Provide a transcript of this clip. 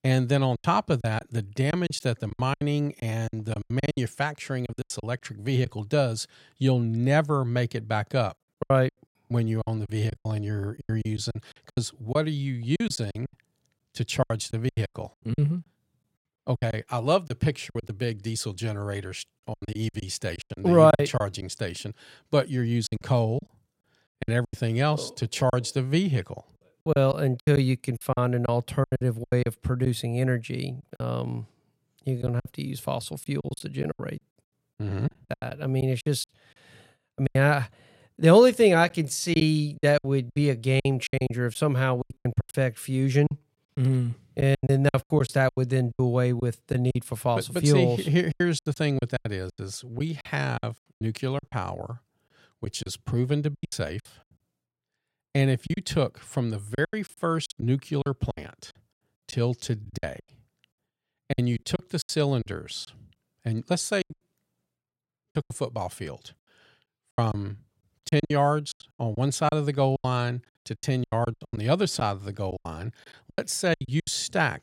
and then on top of that the damage that the mining and the manufacturing of this electric vehicle does you'll never make it back up right when you own the vehicle and you're, you're using because what are you using to charge the vehicle mm-hmm. okay i love the picture with the big diesel generators on the ev station the right. EV charging station but you're using coal and everything else to charge the vehicle well, until you can find an alternative way of producing energy, um, you're going to have to use fossil fuels to generate mm-hmm. that. I mean, it's just, I mean, I, the only thing I can see that would be a game changer if somehow we can perfect fusion. Mm-hmm. And then, of course, that would then do away with the need for fossil but, but fuels. See, here, here's the thing with that is is we have nuclear power, which is proven to be safe and if you took from the very first nuclear plant till today and you took the cylinders and let's say took a football field from 10 yards on one side of the goal line to 10 yards on the other side of the goal line let's say you